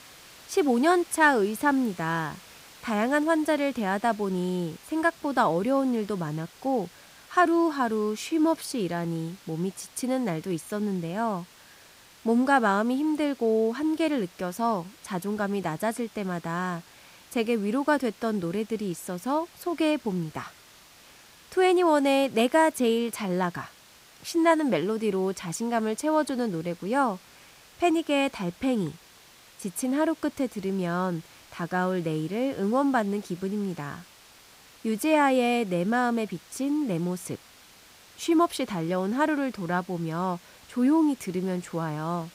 15년차 의사입니다. 다양한 환자를 대하다 보니 생각보다 어려운 일도 많았고, 하루하루 쉼없이 일하니 몸이 지치는 날도 있었는데요. 몸과 마음이 힘들고 한계를 느껴서 자존감이 낮아질 때마다 제게 위로가 됐던 노래들이 있어서 소개해 봅니다. 2애니1의 내가 제일 잘나가 신나는 멜로디로 자신감을 채워주는 노래고요. 패닉의 달팽이 지친 하루 끝에 들으면 다가올 내일을 응원 받는 기분입니다. 유재하의 내 마음에 비친 내 모습 쉼없이 달려온 하루를 돌아보며 조용히 들으면 좋아요.